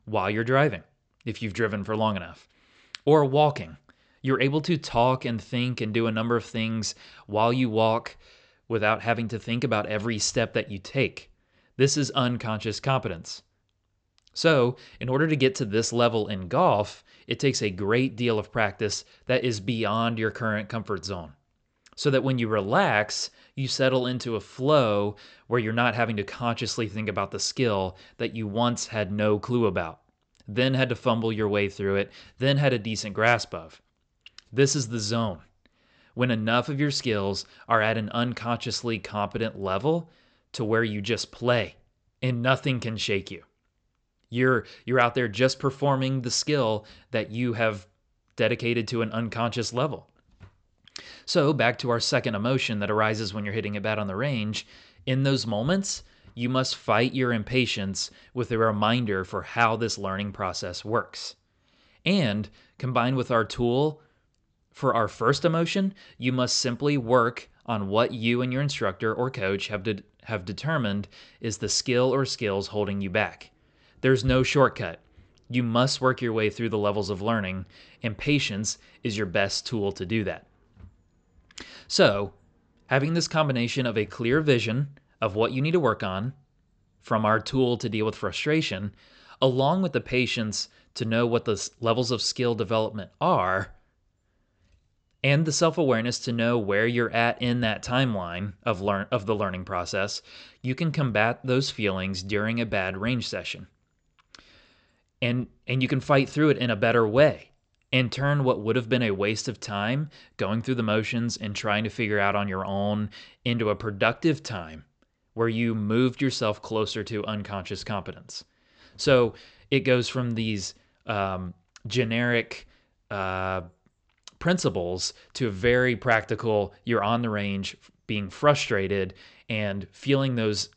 while you're driving, if you've driven for long enough. Or walking. You're able to talk and think and do a number of things while you walk without having to think about every step that you take. This is unconscious competence. So, in order to get to this level in golf, it takes a great deal of practice that is beyond your current comfort zone. So that when you relax, you settle into a flow where you're not having to consciously think about the skill that you once had no clue about, then had to fumble your way through it, then had a decent grasp of. This is the zone when enough of your skills are at an unconsciously competent level to where you just play and nothing can shake you. You're, you're out there just performing the skill that you have dedicated to an unconscious level. So back to our second emotion that arises when you're hitting a bat on the range. In those moments, you must fight your impatience with a reminder for how this learning process works. And combined with our tool for our first emotion, you must simply work on what you and your instructor or coach have de- have determined is the skill or skills holding you back. There's no shortcut. You must work your way through the levels of learning, and patience is your best tool to do that. So having this combination of a clear vision of what you need to work on, from our tool to deal with frustration, along with the patience to know what the s- levels of skill development are, and the self-awareness to know where you're at in that timeline of lear- of the learning process, you can combat those feelings during a bad range session. And, and you can fight through it in a better way and turn what would have been a waste of time going through the motions and trying to figure out on your own into a productive time where you moved yourself closer to unconscious competence so it goes from these um, generic uh, principles to a very practical you're on the range being frustrated and feeling those